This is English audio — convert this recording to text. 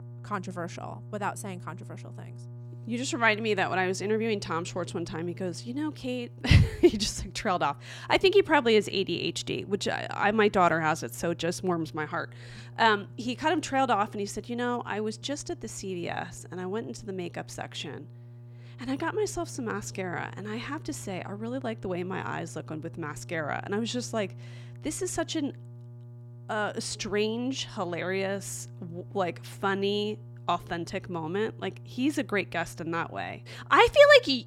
controversial without saying controversial things. You just reminded me that when I was interviewing Tom Schwartz one time, he goes, You know, Kate, he just like trailed off. I think he probably has ADHD, which I, I my daughter has it, so it just warms my heart. Um, he kind of trailed off and he said, You know, I was just at the CVS and I went into the makeup section and I got myself some mascara. And I have to say, I really like the way my eyes look on with mascara. And I was just like, This is such a uh, strange, hilarious, w- like funny, Authentic moment. Like, he's a great guest in that way. I feel like y-